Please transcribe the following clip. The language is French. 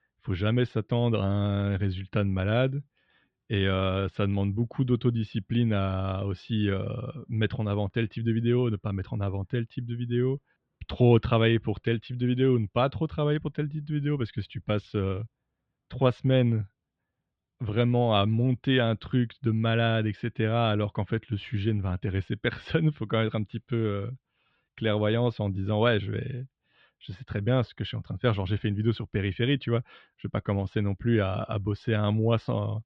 Il faut jamais s'attendre à un résultat de malade. Et euh, ça demande beaucoup d'autodiscipline à aussi euh, mettre en avant tel type de vidéo, ne pas mettre en avant tel type de vidéo, trop travailler pour tel type de vidéo ne pas trop travailler pour tel type de vidéo parce que si tu passes euh, trois semaines vraiment à monter un truc de malade, etc. Alors qu'en fait le sujet ne va intéresser personne, il faut quand même être un petit peu euh, clairvoyant en disant ouais, je, vais... je sais très bien ce que je suis en train de faire, genre j'ai fait une vidéo sur périphérie, tu vois, je ne vais pas commencer non plus à, à bosser un mois sans,